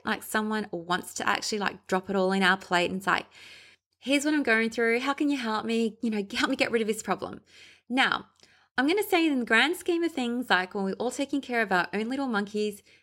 like someone wants to actually like drop it all in our plate and say like, here's what i'm going through how can you help me you know help me get rid of this problem now i'm going to say in the grand scheme of things like when we're all taking care of our own little monkeys